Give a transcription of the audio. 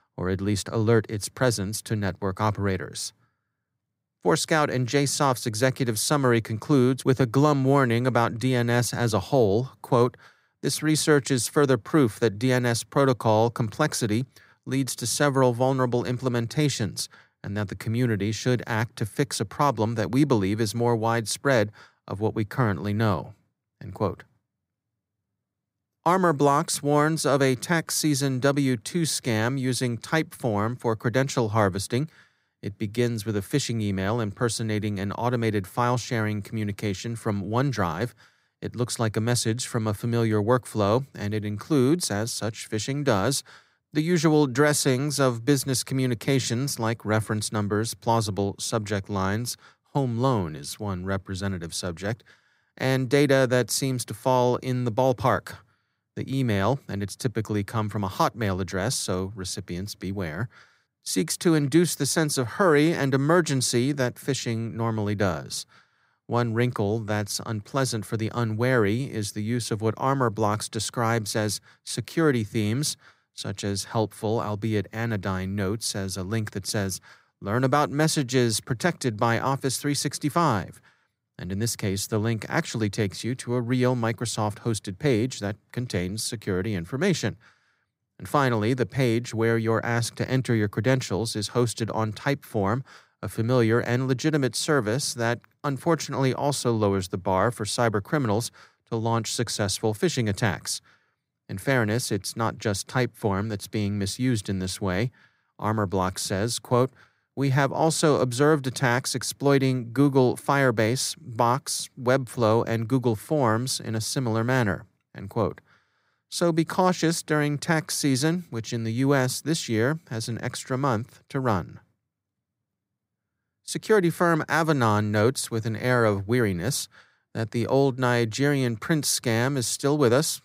or at least alert its presence to network operators. Forescout and JSOF's executive summary concludes with a glum warning about DNS as a whole, quote, This research is further proof that DNS protocol complexity leads to several vulnerable implementations, and that the community should act to fix a problem that we believe is more widespread of what we currently know. End quote. Armorblocks warns of a tax season W-2 scam using Typeform for credential harvesting. It begins with a phishing email impersonating an automated file-sharing communication from OneDrive. It looks like a message from a familiar workflow, and it includes, as such phishing does... The usual dressings of business communications like reference numbers, plausible subject lines, home loan is one representative subject, and data that seems to fall in the ballpark, the email and it's typically come from a hotmail address so recipients beware, seeks to induce the sense of hurry and emergency that phishing normally does. One wrinkle that's unpleasant for the unwary is the use of what armor blocks describes as security themes such as helpful albeit anodyne notes as a link that says learn about messages protected by office 365 and in this case the link actually takes you to a real microsoft hosted page that contains security information and finally the page where you're asked to enter your credentials is hosted on typeform a familiar and legitimate service that unfortunately also lowers the bar for cyber criminals to launch successful phishing attacks in fairness it's not just typeform that's being misused in this way armor block says quote we have also observed attacks exploiting google firebase box webflow and google forms in a similar manner end quote so be cautious during tax season which in the us this year has an extra month to run security firm avanon notes with an air of weariness that the old Nigerian prince scam is still with us